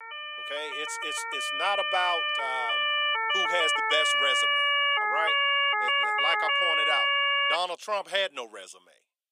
Okay? It's, it's, it's not about um, who has the best resume. All right? It, like I pointed out, Donald Trump had no resume,